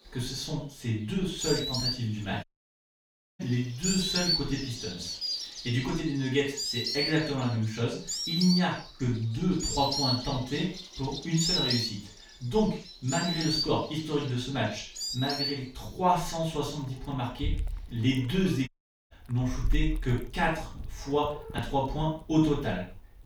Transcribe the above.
que ce sont ces deux seules tentatives du match, les deux seuls côtés Pistons. Et du côté des Nuggets, c'est exactement la même chose, il n'y a que 2-3 points tentés pour une seule réussite. Donc, malgré le score historique de ce match, malgré les 370 points marqués, les deux équipes n'ont shooté que 4 fois à 3 points au total.